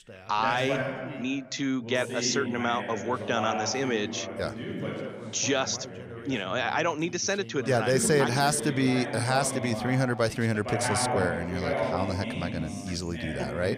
I need to get a certain amount of work done on this image. Yeah. Just you know, I don't need to send it to a designer. yeah. They say it has to be it has to be three hundred by three hundred pixels square, and you're like, how in the heck am I going to easily do that, right?